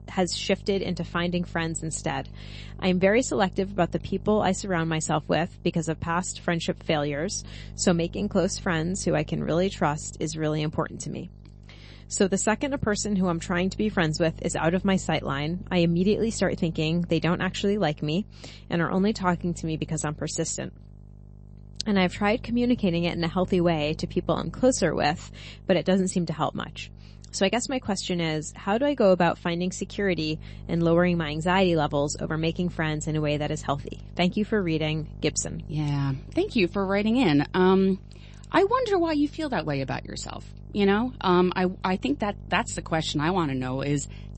has shifted into finding friends instead. I am very selective about the people I surround myself with because of past friendship failures. So making close friends who I can really trust is really important to me. So the second a person who I'm trying to be friends with is out of my sightline, I immediately start thinking they don't actually like me and are only talking to me because I'm persistent and i've tried communicating it in a healthy way to people i'm closer with but it doesn't seem to help much so i guess my question is how do i go about finding security and lowering my anxiety levels over making friends in a way that is healthy thank you for reading gibson yeah thank you for writing in um i wonder why you feel that way about yourself you know um i i think that that's the question i want to know is